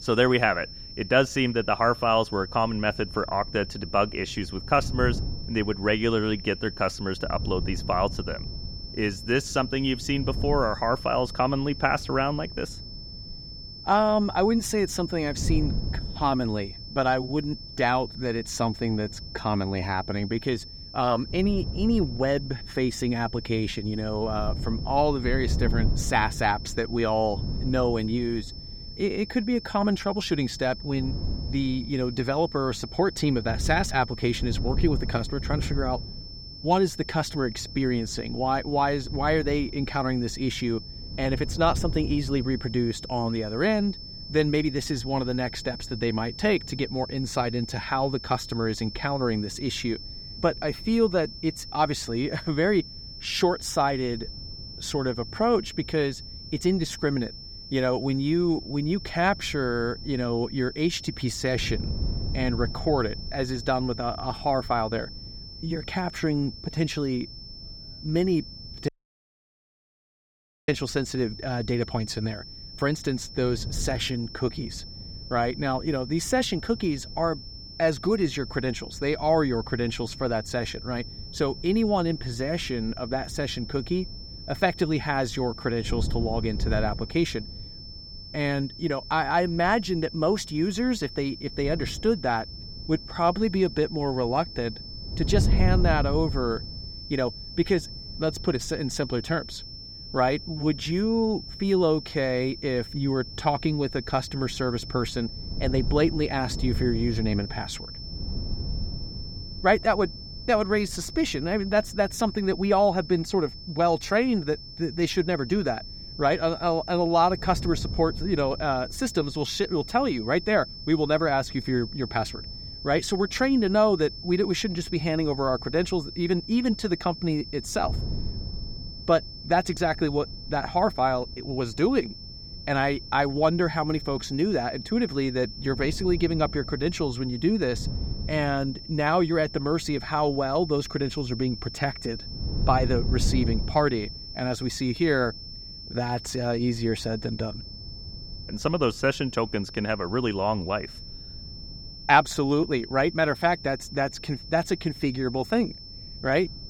so there we have it. It does seem that the HAR files were a common method for Okta to debug issues with customers, and they would regularly get their customers to upload these files to them. Is this something you've seen before? Are HAR files commonly passed around like this? Um I wouldn't say it's something I've seen commonly, but I wouldn't doubt that it's something that's commonly happening because um, any any web facing application, you know, uh, from all the various different SaaS apps that we all know and use, it, it could be a common troubleshooting step when the you know developer or support team of that SaaS application is working with the customer trying to figure out what is the customer experiencing, why why is why are they encountering this issue, and if it's not something easily reproduced on the other end, then maybe this is one of the next steps that they might take to get more insight into how the customer is encountering this issue but i feel that it's obviously a very short-sighted sort of approach because it's indiscriminate you know when you when you capture you know your http session and record it as is done with a, a har file there you're capturing potentially many potential sensitive uh, data points in there for instance those session cookies right now you know these session cookies are as good as your credentials they are your credentials for that session right so anyone in possession of that session cookie effectively has your credentials to log into that application and you know I, I imagine that most users if they if they understood that would probably be a bit more reluctant to just hand that over you know because let's put it in simpler terms right would you feel okay if you were talking with a customer service person and they blatantly asked you for your username and password, right? That would that would raise suspicion. I mean, that's that's something that we all have been sort of well trained that they should never do that, right? And a lot of customer support, you know, uh, systems will will tell you right there, we will never ask you for your, your password, right? So we're trained to know that we don't, we shouldn't just be handing over our credentials even even to the company itself. But that's exactly what that HAR file was doing. And I I wonder how many folks knew that intuitively that you're basically giving up your credentials when you do this, and now you're at the mercy of how well those credentials are being protected by the receiving party. And as we see here, that's uh, easier said than done. And some of those session tokens can have a really long life. Absolutely right. Matter of fact, that's that's conf- that's a configurable thing, right?